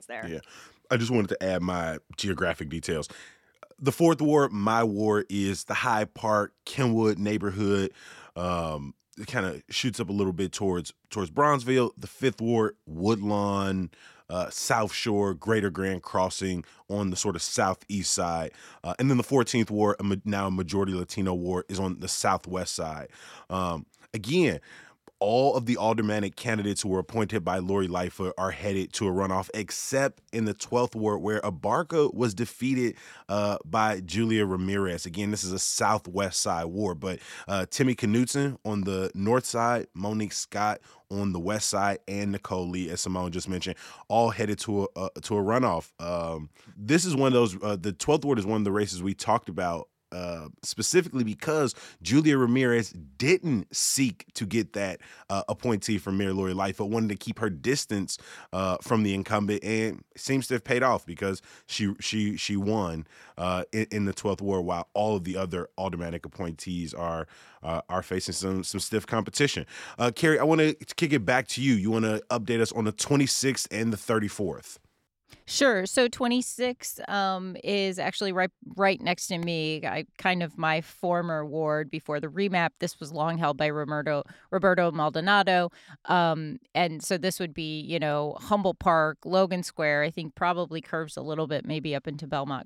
there yeah i just wanted to add my geographic details the fourth ward my war is the high park kenwood neighborhood um Kind of shoots up a little bit towards towards Bronzeville, the Fifth Ward, Woodlawn, uh, South Shore, Greater Grand Crossing on the sort of southeast side, uh, and then the Fourteenth Ward, now a majority Latino war, is on the southwest side. Um, again. All of the aldermanic candidates who were appointed by Lori Lightfoot are headed to a runoff, except in the 12th ward, where Abarka was defeated uh, by Julia Ramirez. Again, this is a Southwest side war, But uh, Timmy Knutson on the North side, Monique Scott on the West side, and Nicole Lee, as Simone just mentioned, all headed to a, uh, to a runoff. Um, this is one of those. Uh, the 12th ward is one of the races we talked about. Uh specifically because Julia Ramirez didn't seek to get that uh, appointee from Mayor Lori Life, but wanted to keep her distance uh, from the incumbent and seems to have paid off because she she she won uh, in, in the Twelfth War while all of the other automatic appointees are uh, are facing some some stiff competition. Uh Carrie, I wanna kick it back to you. You wanna update us on the twenty sixth and the thirty fourth? Sure. So, twenty six um is actually right right next to me. I kind of my former ward before the remap. This was long held by Roberto Roberto Maldonado. Um, and so this would be you know Humble Park, Logan Square. I think probably curves a little bit, maybe up into Belmont